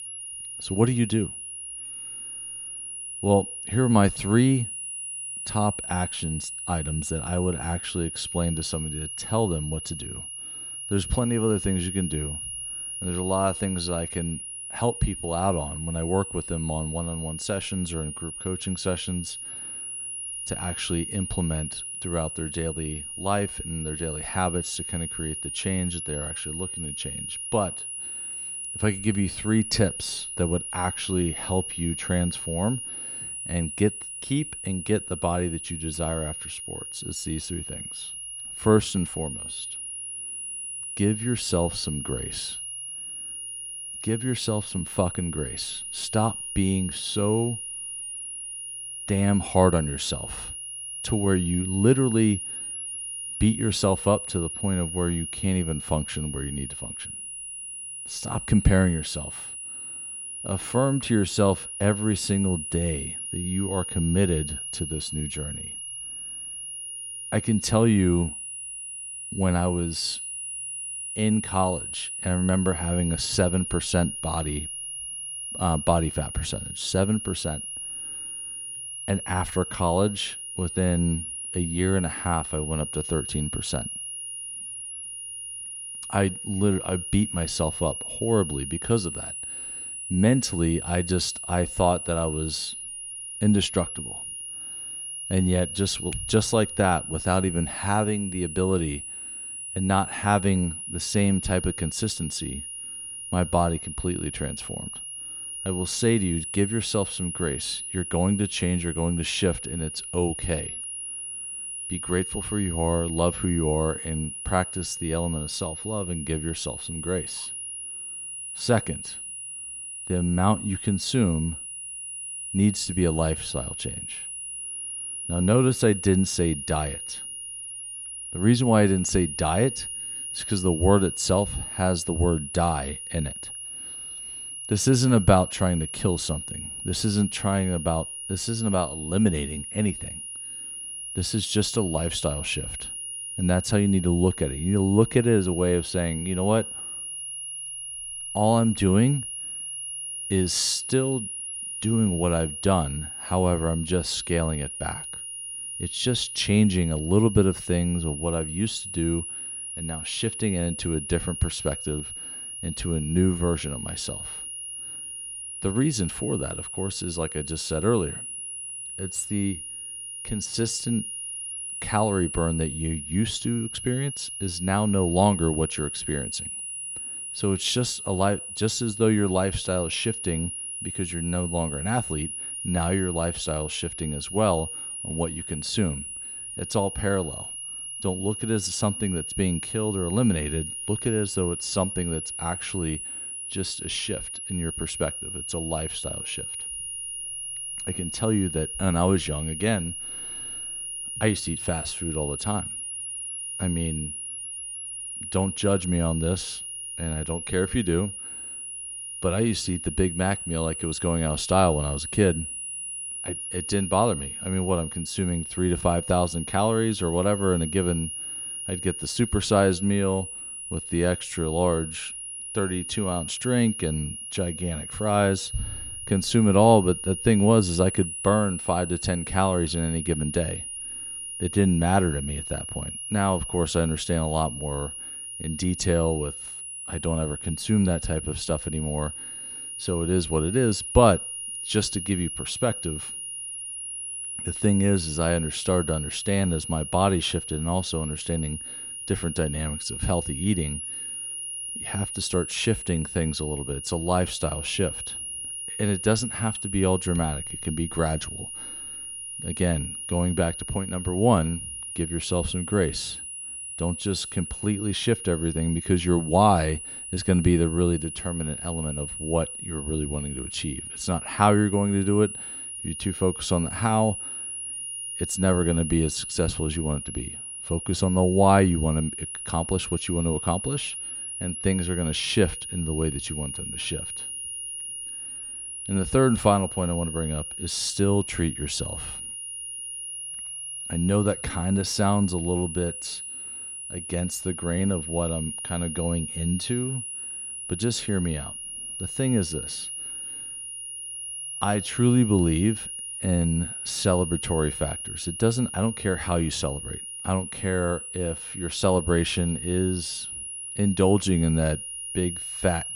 So, what do you do? Well, here are my three top actions items that I would actually explain to somebody to tell them what to do. There's plenty of other things you can do, and there's a lot of things that I can. Help people out on when I work with them on one on one sessions or in group coaching sessions to actually implement throughout their daily life and their daily habits to kind of create the change that they're actually looking to change. But if I could give you three tips that would actually help you transform and get, keep, and get the body that you desire after sports, it's these three things. First and foremost, give yourself some grace. Give yourself some fucking grace. Stop being so damn hard on yourself to where you literally beat yourself up to the point of where you can't even function where you need to function. Stop comparing yourself. Affirm to yourself every single day that you are committed to this new journey. I can tell you when I was. In college, and I remember having a seven percent body, uh, body fat percentage, seven percent. And after college, within a year and a half, I went up to thirteen percent. I literally I beat myself up horribly because of that. Mentally, I just I thought that I was indestructible, and yet just just like that, without even having the ability. And not having the same type of consistency, my body completely transformed. I will say to you, give yourself some grace. You're going to change, you're going to shift, and it's okay. Be grateful for who you are, love who you are, and practice the element of self love and give yourself some grace. Second, the amount you consume needs to be a lifestyle change. Now, notice I didn't say diet. The reason why I didn't say diet is because the word itself has the word die in it. This isn't about trying to kill something. This isn't trying about this isn't about eliminating anything. This is just a lifestyle shift. And that's how you need to look at it. You need to look at it as a way of saying, you know what? All I'm doing is still doing what I've done, however I'm just scaling it back it's just changing a little bit of things of what i've used to do and now shifting it into a different perspective into a new version of myself the reason for that of course is like i just said earlier it's the consistent calorie burn that you used to experience is now no longer what you're experiencing so it's just a life just as though your lifestyle is shifting because you're no longer an athlete now your lifestyle is shifting as well on what you consume. It's all parallel. Don't look at it as something that's being killed or eliminated. Look at it as though it's something that's actually just a shift in your perspective. It's a lifestyle shift. I can tell you that when I was young, again, I used to eat fast food all the time. I mean, don't judge me on this, and I don't care if you do, but I used to eat the Big Mac meal like it was going out of style when I was a kid. I, it didn't bother me i mean what i'm consuming three to five thousand calories or whatever in a given i'd get the supersized meal with the extra large 32 ounce drink and gigantic fries consume it all but the thing was is i could burn five to ten calories in any given day it didn't matter to me at that point now of course i understand a lot more in detail with i don't ever consume that type of stuff anymore so it is what it is but just to give you perspective the thing is as i understood to understand as my body shifted and also understanding different dynamics of healthy eating you have to start shifting things a little bit it's a lifestyle shift and it doesn't have to be all dramatic it can be gradual again going back to point number 1 give yourself some grace don't just completely shift everything because your why is going to be the really determinant element of what you're really wanting to achieve. It's not how you're going to do it. If you're too focused on the how, it's never going to be as successful as you want it to be. Focus on the why you want to accomplish what you want to accomplish, and things are going to shift in the way that you want them to shift. And the third and final point I want to bring up is still treat yourself. I know that kind of sounds a little bit. Against the grain of what I'm kind of going into, but just hear me out. The thing is, this I truly believe in celebratory factors. It doesn't, I don't care how you celebrate. I don't care if your celebration is indulging in that big, fat,